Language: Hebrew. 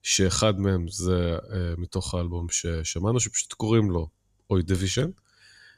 שאחד מהם זה מתוך האלבום ששמענו, שפשוט קוראים לו אוי דיוויז'ן,